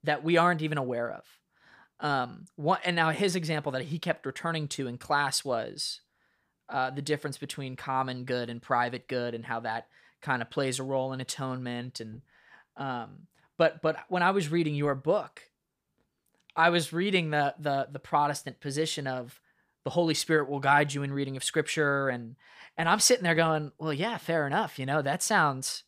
that we aren't even aware of. Um, what, and now his example that he kept returning to in class was uh, the difference between common good and private good and how that kind of plays a role in atonement and um, but but when i was reading your book i was reading the the the protestant position of the holy spirit will guide you in reading of scripture and and i'm sitting there going well yeah fair enough you know that sounds